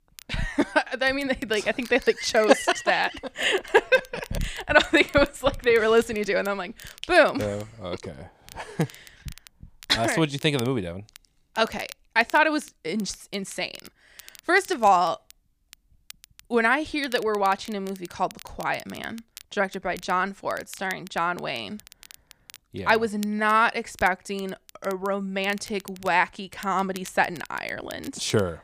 I mean, they like, I think they like chose that. I don't think it was like they were listening to, it, and I'm like, boom. Oh, okay. Uh, so, what did you think of the movie, Devin? Okay, I thought it was in- insane. First of all, when I hear that we're watching a movie called The Quiet Man, directed by John Ford, starring John Wayne, yeah. I was not expecting a romantic, wacky comedy set in Ireland. Sure,